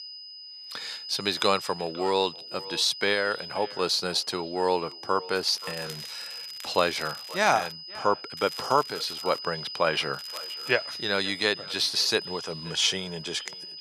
somebody's going from a world of despair and hopelessness to a world of purpose and pleasure yeah and pur- but purpose is what brings pleasure yeah, you know, you get right. just sitting with a machine and just.